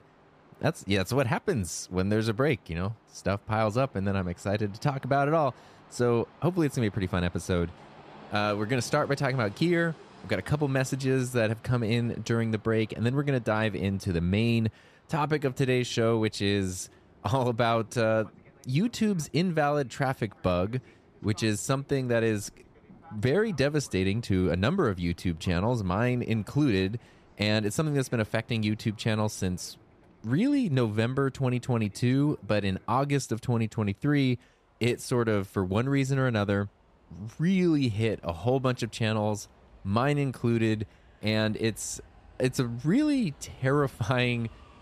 that's yeah so what happens when there's a break you know stuff piles up and then i'm excited to talk about it all so hopefully it's gonna be a pretty fun episode uh, we're gonna start by talking about gear I've got a couple messages that have come in during the break. And then we're going to dive into the main topic of today's show, which is all about uh, YouTube's invalid traffic bug, which is something that is very devastating to a number of YouTube channels, mine included. And it's something that's been affecting YouTube channels since really November 2022. But in August of 2023, it sort of, for one reason or another, really hit a whole bunch of channels mine included and it's it's a really terrifying